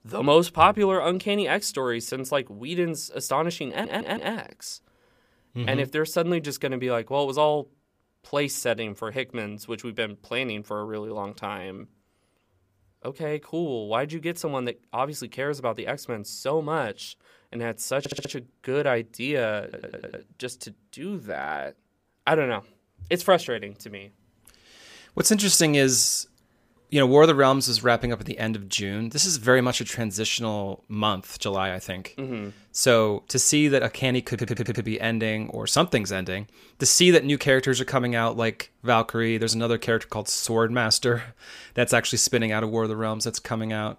the most popular uncanny X story since like Whedon's Astonishing X. Mm-hmm. And if they're suddenly just going to be like, well, it was all place setting for Hickman's, which we've been planning for a really long time. Okay, cool. Why'd you get someone that obviously cares about the X Men so much and had such a good idea just to do that? I don't know. It's frustrating to me. What's interesting is. You know, War of the Realms is wrapping up at the end of June. This is very much a transitional month, July, I think. Mm-hmm. So, to see that a Akani could be ending or something's ending, to see that new characters are coming out like Valkyrie, there's another character called Swordmaster that's actually spinning out of War of the Realms that's coming out